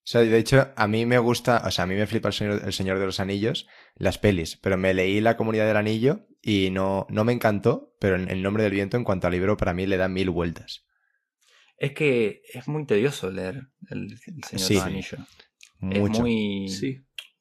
O sea, de hecho, a mí me gusta. O sea, a mí me flipa el señor, el señor de los Anillos, las pelis. Pero me leí la comunidad del anillo y no, no me encantó, pero en, el nombre del viento, en cuanto al libro, para mí le da mil vueltas. Es que es muy tedioso leer el, el Señor sí, de los Anillos. Sí. Mucho. Es muy, sí.